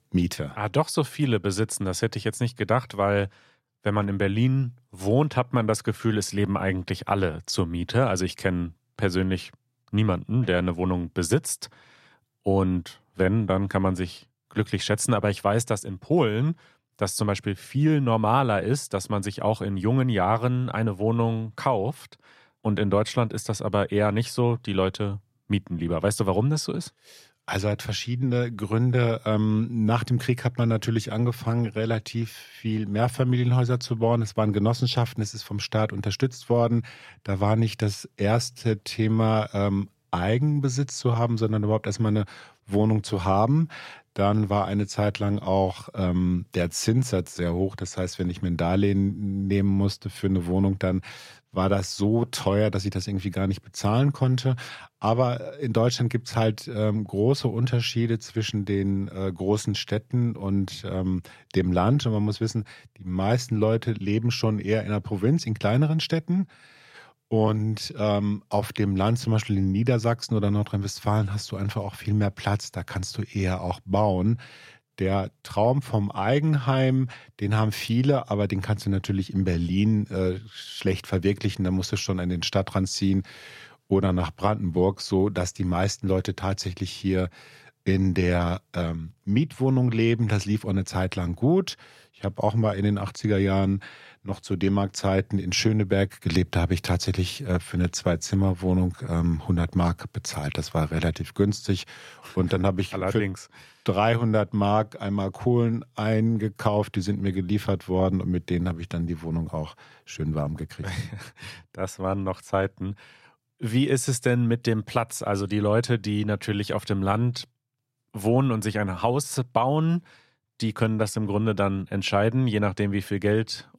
Miete. Ah, doch, so viele besitzen, das hätte ich jetzt nicht gedacht, weil. Wenn man in Berlin wohnt, hat man das Gefühl, es leben eigentlich alle zur Miete. Also ich kenne persönlich niemanden, der eine Wohnung besitzt. Und wenn, dann kann man sich glücklich schätzen. Aber ich weiß, dass in Polen das zum Beispiel viel normaler ist, dass man sich auch in jungen Jahren eine Wohnung kauft. Und in Deutschland ist das aber eher nicht so. Die Leute mieten lieber. Weißt du, warum das so ist? Also hat verschiedene Gründe. Nach dem Krieg hat man natürlich angefangen, relativ viel Mehrfamilienhäuser zu bauen. Es waren Genossenschaften, es ist vom Staat unterstützt worden. Da war nicht das erste Thema, Eigenbesitz zu haben, sondern überhaupt erstmal eine Wohnung zu haben. Dann war eine Zeit lang auch der Zinssatz sehr hoch. Das heißt, wenn ich mir ein Darlehen nehmen musste für eine Wohnung, dann war das so teuer, dass ich das irgendwie gar nicht bezahlen konnte. Aber in Deutschland gibt es halt ähm, große Unterschiede zwischen den äh, großen Städten und ähm, dem Land. Und man muss wissen, die meisten Leute leben schon eher in der Provinz, in kleineren Städten. Und ähm, auf dem Land, zum Beispiel in Niedersachsen oder Nordrhein-Westfalen, hast du einfach auch viel mehr Platz. Da kannst du eher auch bauen. Der Traum vom Eigenheim, den haben viele, aber den kannst du natürlich in Berlin äh, schlecht verwirklichen, da musst du schon an den Stadtrand ziehen oder nach Brandenburg, so dass die meisten Leute tatsächlich hier in der ähm, Mietwohnung leben. Das lief auch eine Zeit lang gut. Ich habe auch mal in den 80er Jahren noch zu D-Mark-Zeiten in Schöneberg gelebt. Da habe ich tatsächlich äh, für eine Zwei-Zimmer-Wohnung ähm, 100 Mark bezahlt. Das war relativ günstig. Und dann habe ich Allerdings. Für 300 Mark einmal Kohlen eingekauft. Die sind mir geliefert worden. Und mit denen habe ich dann die Wohnung auch schön warm gekriegt. Das waren noch Zeiten. Wie ist es denn mit dem Platz? Also die Leute, die natürlich auf dem Land Wohnen und sich ein Haus bauen, die können das im Grunde dann entscheiden. Je nachdem, wie viel Geld